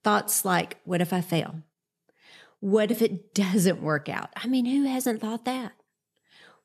Thoughts like, what if I fail? What if it doesn't work out? I mean, who hasn't thought that?